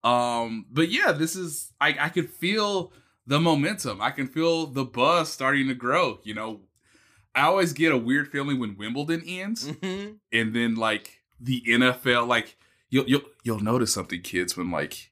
Um, but yeah, this is I. I could feel the momentum. I can feel the buzz starting to grow. You know, I always get a weird feeling when Wimbledon ends, mm-hmm. and then like the NFL. Like you'll you you'll notice something, kids, when like